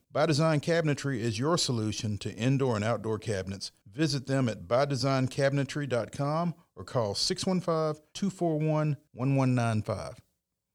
By Design Cabinetry is your solution to indoor and outdoor cabinets. Visit them at bydesigncabinetry.com or call